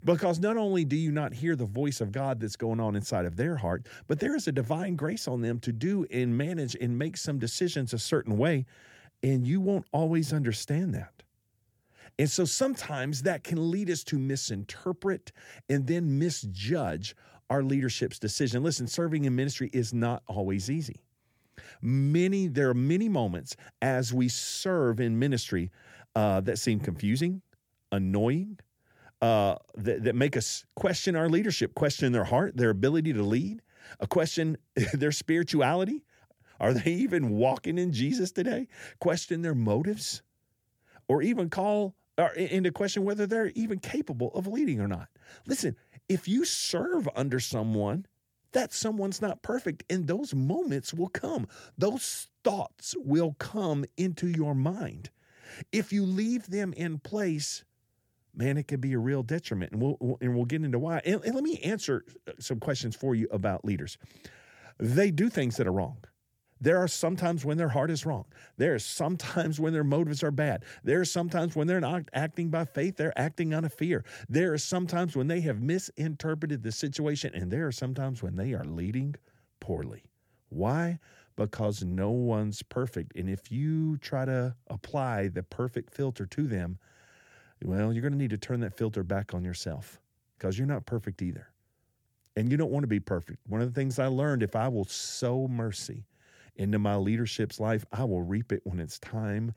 because not only do you not hear the voice of God that's going on inside of their heart, but there is a divine grace on them to do and manage and make some decisions a certain way, and you won't always understand that. And so sometimes that can lead us to misinterpret and then misjudge our leadership's decision. Listen, serving in ministry is not always easy. Many there are many moments as we serve in ministry uh, that seem confusing, annoying. Uh, that, that make us question our leadership question their heart their ability to lead a question their spirituality are they even walking in jesus today question their motives or even call into question whether they're even capable of leading or not listen if you serve under someone that someone's not perfect and those moments will come those thoughts will come into your mind if you leave them in place Man, it could be a real detriment. And we'll, and we'll get into why. And, and let me answer some questions for you about leaders. They do things that are wrong. There are sometimes when their heart is wrong. There are sometimes when their motives are bad. There are sometimes when they're not acting by faith, they're acting out of fear. There are sometimes when they have misinterpreted the situation. And there are sometimes when they are leading poorly. Why? Because no one's perfect. And if you try to apply the perfect filter to them, well, you're gonna to need to turn that filter back on yourself because you're not perfect either. And you don't want to be perfect. One of the things I learned if I will sow mercy into my leadership's life, I will reap it when it's time